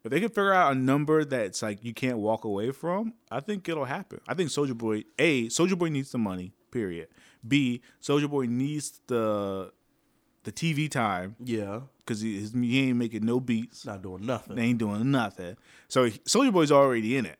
If they can figure out a number that's like you can't walk away from, I think it'll happen. I think Soldier Boy, a Soldier Boy needs the money, period. B Soldier Boy needs the the TV time. Yeah, because he his ain't making no beats. Not doing nothing. They ain't doing nothing. So Soldier Boy's already in it.